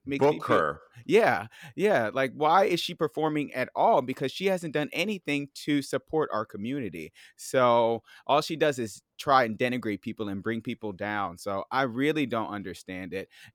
book me- her. Yeah, yeah. Like, why is she performing at all? Because she hasn't done anything to support our community. So all she does is try and denigrate people and bring people down. So I really don't understand it,